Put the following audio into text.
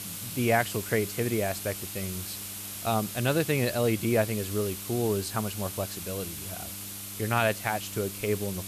the actual creativity aspect of things, um, another thing that LED I think is really cool is how much more flexibility you have. You're not attached to a cable in the